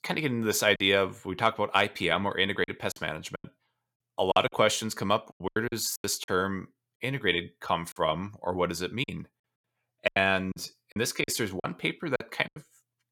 kind of getting this idea of we talk about IPM or integrated pest management. A lot of questions come up. Where does this term integrated come from or what does it mean and in this case there's one paper that kind of